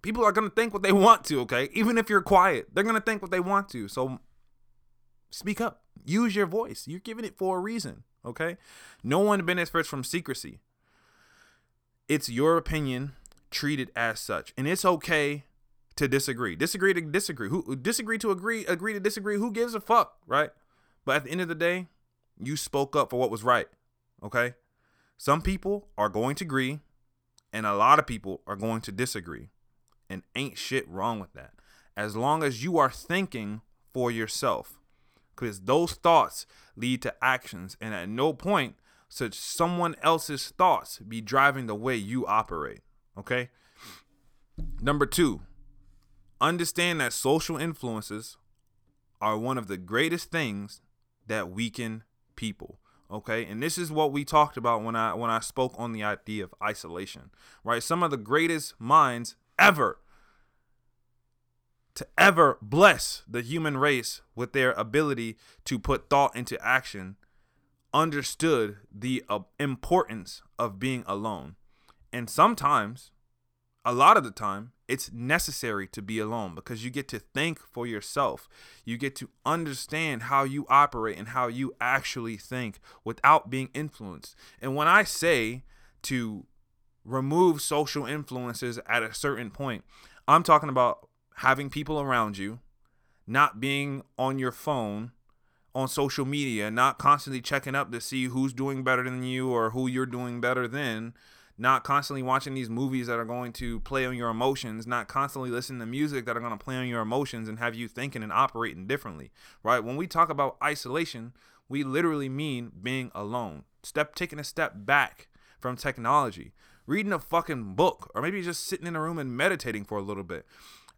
people are going to think what they want to, okay? Even if you're quiet, they're going to think what they want to. So speak up. Use your voice. You're giving it for a reason, okay? No one benefits from secrecy. It's your opinion treated as such. And it's okay to disagree. Disagree to disagree. Who disagree to agree? Agree to disagree. Who gives a fuck, right? But at the end of the day, you spoke up for what was right. Okay? Some people are going to agree and a lot of people are going to disagree, and ain't shit wrong with that. As long as you are thinking for yourself. Cuz those thoughts lead to actions and at no point should someone else's thoughts be driving the way you operate. Okay. Number 2. Understand that social influences are one of the greatest things that weaken people, okay? And this is what we talked about when I when I spoke on the idea of isolation. Right? Some of the greatest minds ever to ever bless the human race with their ability to put thought into action understood the importance of being alone. And sometimes, a lot of the time, it's necessary to be alone because you get to think for yourself. You get to understand how you operate and how you actually think without being influenced. And when I say to remove social influences at a certain point, I'm talking about having people around you, not being on your phone, on social media, not constantly checking up to see who's doing better than you or who you're doing better than not constantly watching these movies that are going to play on your emotions not constantly listening to music that are going to play on your emotions and have you thinking and operating differently right when we talk about isolation we literally mean being alone step taking a step back from technology reading a fucking book or maybe just sitting in a room and meditating for a little bit